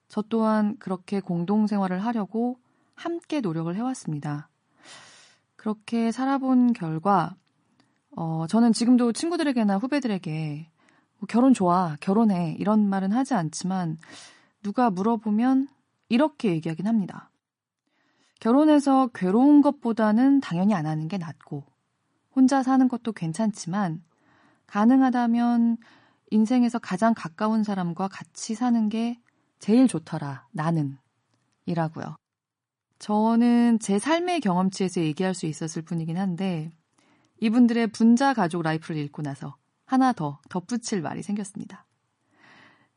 저 또한 그렇게 공동생활을 하려고 함께 노력을 해왔습니다. 그렇게 살아본 결과 어, 저는 지금도 친구들에게나 후배들에게 결혼 좋아 결혼해 이런 말은 하지 않지만 누가 물어보면 이렇게 얘기하긴 합니다. 결혼해서 괴로운 것보다는 당연히 안 하는 게 낫고 혼자 사는 것도 괜찮지만 가능하다면 인생에서 가장 가까운 사람과 같이 사는 게 제일 좋더라 나는 이라고요. 저는 제 삶의 경험치에서 얘기할 수 있었을 뿐이긴 한데, 이분들의 분자 가족 라이프를 읽고 나서 하나 더 덧붙일 말이 생겼습니다.